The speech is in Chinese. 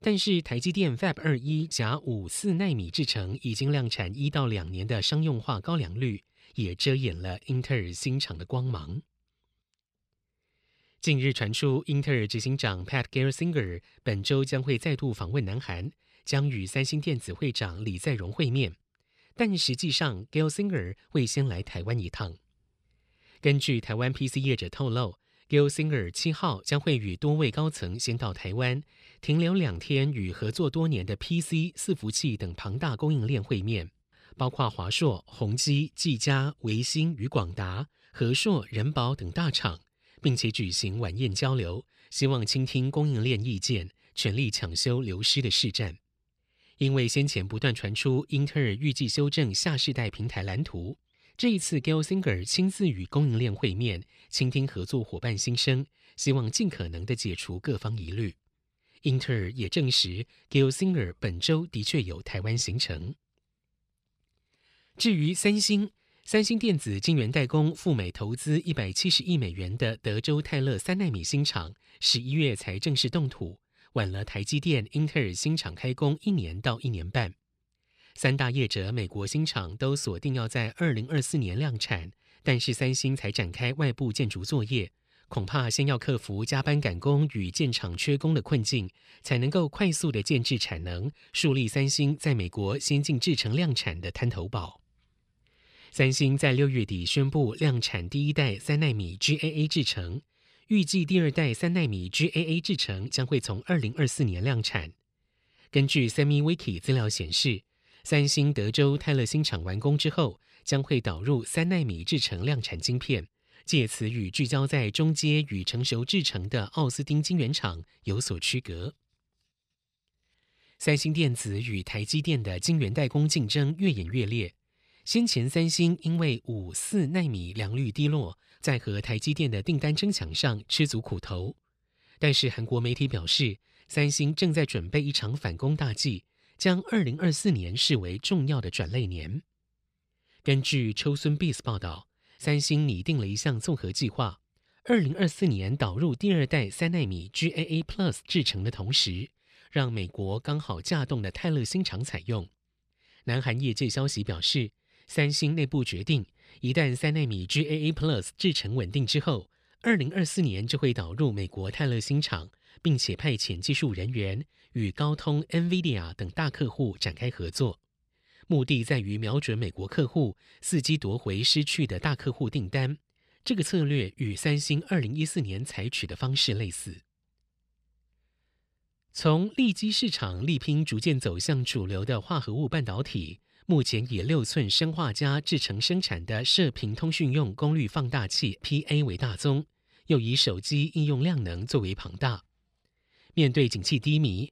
但是台积电 Fab 二一加五四纳米制成已经量产一到两年的商用化高良率，也遮掩了英特尔新厂的光芒。近日传出，英特尔执行长 Pat Gelsinger 本周将会再度访问南韩，将与三星电子会长李在镕会面。但实际上，Gelsinger 会先来台湾一趟。根据台湾 PC 业者透露，Gelsinger 七号将会与多位高层先到台湾，停留两天，与合作多年的 PC、伺服器等庞大供应链会面，包括华硕、宏基、技嘉、维新与广达、和硕、人保等大厂。并且举行晚宴交流，希望倾听供应链意见，全力抢修流失的市占。因为先前不断传出英特尔预计修正下世代平台蓝图，这一次 g i l s i n g e r 亲自与供应链会面，倾听合作伙伴心声，希望尽可能的解除各方疑虑。英特尔也证实 g i l s i n g e r 本周的确有台湾行程。至于三星。三星电子、金源代工赴美投资一百七十亿美元的德州泰勒三纳米新厂，十一月才正式动土，晚了台积电、英特尔新厂开工一年到一年半。三大业者美国新厂都锁定要在二零二四年量产，但是三星才展开外部建筑作业，恐怕先要克服加班赶工与建厂缺工的困境，才能够快速的建制产能，树立三星在美国先进制成量产的滩头堡。三星在六月底宣布量产第一代三纳米 GAA 制程，预计第二代三纳米 GAA 制程将会从二零二四年量产。根据 s e m i wiki 资料显示，三星德州泰勒新厂完工之后，将会导入三纳米制程量产晶片，借此与聚焦在中阶与成熟制程的奥斯丁晶圆厂有所区隔。三星电子与台积电的晶圆代工竞争越演越烈。先前，三星因为五四纳米良率低落，在和台积电的订单争抢上吃足苦头。但是，韩国媒体表示，三星正在准备一场反攻大计，将二零二四年视为重要的转类年。根据抽孙 bis 报道，三星拟定了一项综合计划，二零二四年导入第二代三纳米 GAA Plus 制程的同时，让美国刚好架动的泰勒新厂采用。南韩业界消息表示。三星内部决定，一旦三纳米 GAA Plus 制程稳定之后，二零二四年就会导入美国泰勒新厂，并且派遣技术人员与高通、NVIDIA 等大客户展开合作，目的在于瞄准美国客户，伺机夺回失去的大客户订单。这个策略与三星二零一四年采取的方式类似。从利基市场力拼逐渐走向主流的化合物半导体，目前以六寸生化加制成生产的射频通讯用功率放大器 （PA） 为大宗，又以手机应用量能最为庞大。面对景气低迷